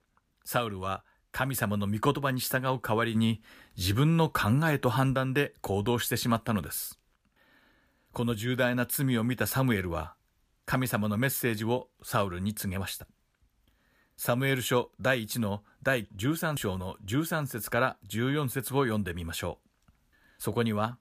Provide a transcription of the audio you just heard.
、サウルは神様の御言葉に従う代わりに自分の考えと判断で行動してしまったのです。この重大な罪を見たサムエルは神様のメッセージをサウルに告げました。サムエル書第1の第13章の13節から14節を読んでみましょう。そこには